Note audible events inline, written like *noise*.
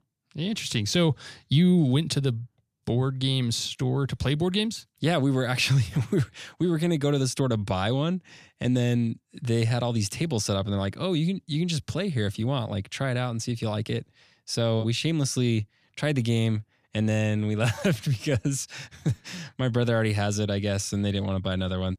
interesting so you went to the board game store to play board games yeah we were actually we were, we were gonna go to the store to buy one and then they had all these tables set up and they're like oh you can you can just play here if you want like try it out and see if you like it so we shamelessly tried the game and then we left because *laughs* my brother already has it i guess and they didn't want to buy another one